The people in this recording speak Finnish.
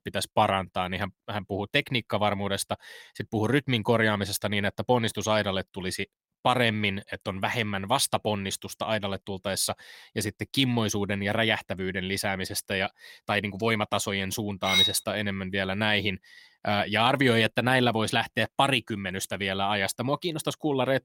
pitäisi parantaa. Niin hän puhuu tekniikkavarmuudesta, sitten puhuu rytmin korjaamisesta niin, että ponnistusaidalle tulisi paremmin, että on vähemmän vastaponnistusta aidalle tultaessa ja sitten kimmoisuuden ja räjähtävyyden lisäämisestä ja, tai niin kuin voimatasojen suuntaamisesta enemmän vielä näihin. Ja arvioi, että näillä voisi lähteä parikymmenystä vielä ajasta. Mua kiinnostaisi kuulla